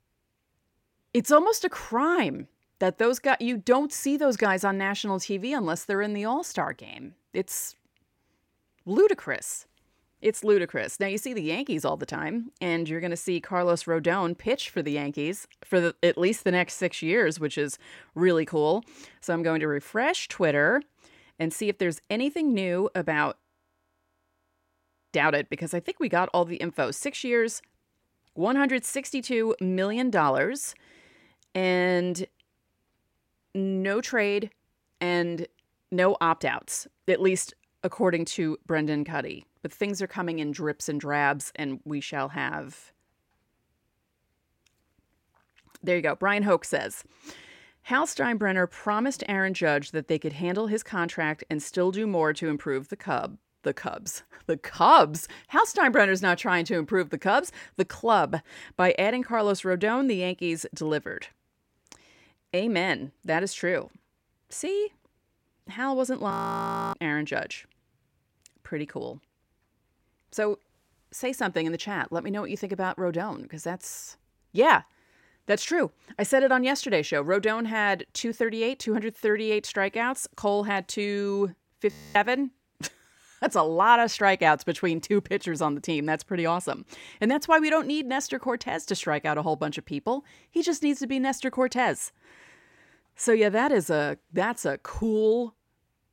it's almost a crime that those guys, you don't see those guys on national tv unless they're in the all-star game. it's ludicrous. it's ludicrous. now you see the yankees all the time, and you're going to see carlos rodon pitch for the yankees for the, at least the next six years, which is really cool. so i'm going to refresh twitter and see if there's anything new about doubt it because i think we got all the info six years, $162 million, and no trade and no opt-outs, at least according to Brendan Cuddy. But things are coming in drips and drabs, and we shall have. There you go. Brian Hoke says, Hal Steinbrenner promised Aaron Judge that they could handle his contract and still do more to improve the Cub, The Cubs. The Cubs. Hal Steinbrenner is not trying to improve the Cubs. The club. By adding Carlos Rodon, the Yankees delivered. Amen. That is true. See, Hal wasn't lying Aaron Judge. Pretty cool. So, say something in the chat. Let me know what you think about Rodone, because that's, yeah, that's true. I said it on yesterday's show. Rodone had 238, 238 strikeouts. Cole had 257. that's a lot of strikeouts between two pitchers on the team. That's pretty awesome. And that's why we don't need Nestor Cortez to strike out a whole bunch of people. He just needs to be Nestor Cortez. So yeah, that is a that's a cool